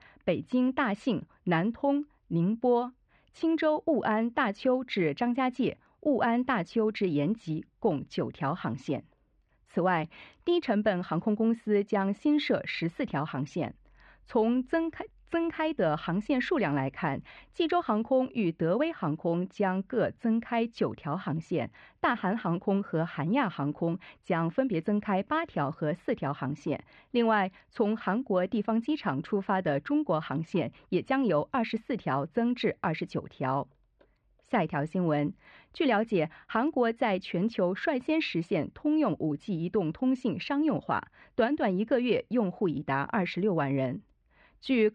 、北京大兴、南通、宁波、青州、务安、大邱至张家界、务安、大邱至延吉共九条航线。此外，低成本航空公司将新设十四条航线，从增开。增开的航线数量来看，济州航空与德威航空将各增开九条航线，大韩航空和韩亚航空将分别增开八条和四条航线。另外，从韩国地方机场出发的中国航线也将由二十四条增至二十九条。下一条新闻，据了解，韩国在全球率先实现通用五 G 移动通信商用化，短短一个月，用户已达二十六万人。据